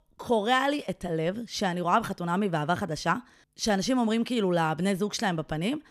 קורע לי את הלב שאני רואה בחתונה מבאה חדשה, שאנשים אומרים כאילו לבני זוג שלהם בפנים,